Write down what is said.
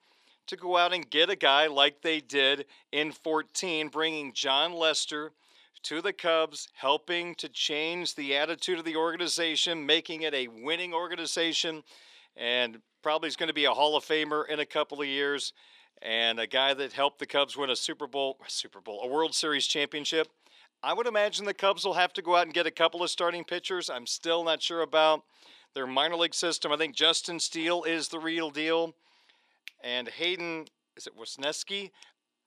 to go out and get a guy like they did in 14 bringing John Lester to the Cubs, helping to change the attitude of the organization, making it a winning organization and probably is going to be a Hall of Famer in a couple of years and a guy that helped the Cubs win a Super Bowl Super Bowl a World Series championship. I would imagine the Cubs will have to go out and get a couple of starting pitchers. I'm still not sure about their minor league system. I think Justin Steele is the real deal and Hayden, is it Wisniewski?